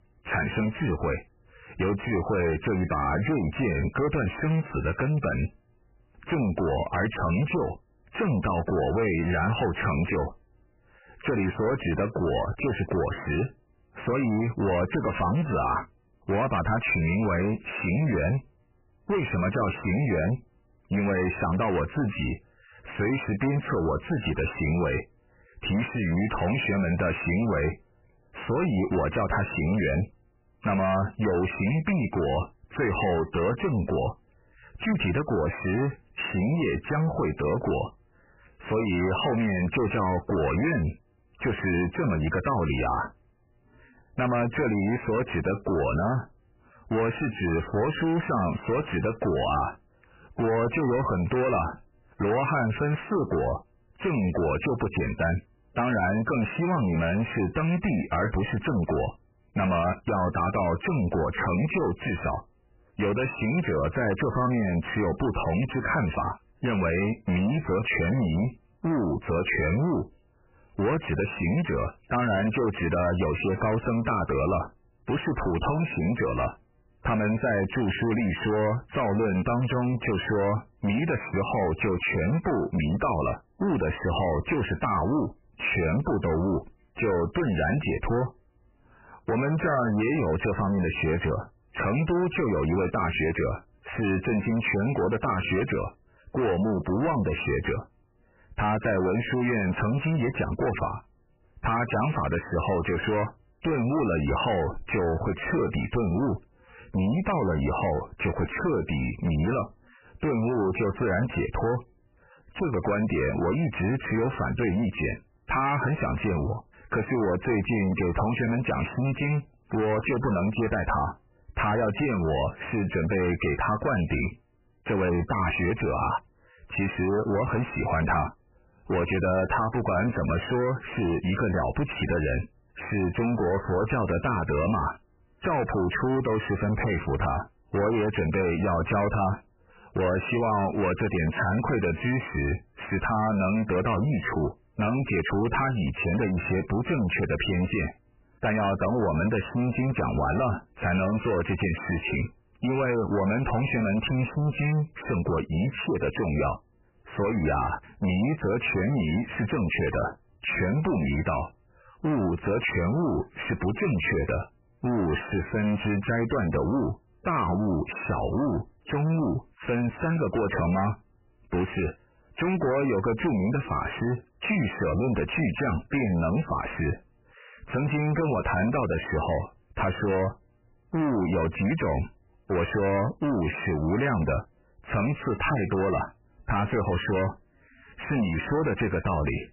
，产生智慧，由智慧这一把锐剑割断生死的根本，正果而成就，正到果位然后成就。这里所指的果就是果实，所以我这个房子啊，我把它取名为行园。为什么叫行园？因为想到我自己，随时鞭策我自己的行为，提示于同学们的行为，所以我叫它行园。那么有行必果，最后得正果。具体的果实行业将会得果，所以后面就叫果愿。就是这么一个道理啊。那么这里所指的果呢，我是指佛书上所指的果啊。果就有很多了，罗汉分四果，正果就不简单。当然更希望你们是登地而不是正果。那么要达到正果成就，至少有的行者在这方面持有不同之看法，认为迷则全迷，悟则全悟。我指的行者，当然就指的有些高僧大德了，不是普通行者了。他们在著书立说、造论当中，就说迷的时候就全部迷到了，悟的时候就是大悟，全部都悟，就顿然解脱。我们这儿也有这方面的学者，成都就有一位大学者，是震惊全国的大学者，过目不忘的学者。他在文殊院曾经也讲过法，他讲法的时候就说：顿悟了以后就会彻底顿悟，迷到了以后就会彻底迷了，顿悟就自然解脱。这个观点我一直持有反对意见。他很想见我，可是我最近给同学们讲《心经》，我就不能接待他。他要见我是准备给他灌顶。这位大学者啊，其实我很喜欢他。我觉得他不管怎么说是一个了不起的人，是中国佛教的大德嘛。赵朴初都十分佩服他，我也准备要教他。我希望我这点惭愧的知识使他能得到益处，能解除他以前的一些不正确的偏见。但要等我们的《心经》讲完了，才能做这件事情，因为我们同学们听《心经》胜过一切的重要。所以呀、啊，迷则全迷是正确的，全部迷道；悟则全悟是不正确的，悟是分支摘断的悟，大悟、小悟、中悟，分三个过程吗？不是。中国有个著名的法师，俱舍论的巨匠变能法师，曾经跟我谈到的时候，他说：“悟有几种？”我说：“悟是无量的，层次太多了。”他最后说：“是你说的这个道理